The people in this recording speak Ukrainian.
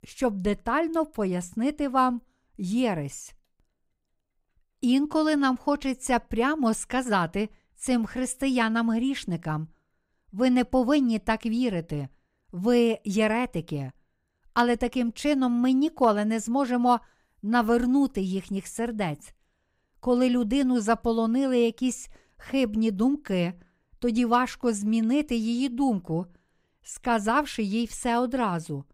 щоб детально пояснити вам Єресь. Інколи нам хочеться прямо сказати цим християнам грішникам, ви не повинні так вірити, ви єретики, але таким чином ми ніколи не зможемо навернути їхніх сердець. Коли людину заполонили якісь хибні думки, тоді важко змінити її думку, сказавши їй все одразу,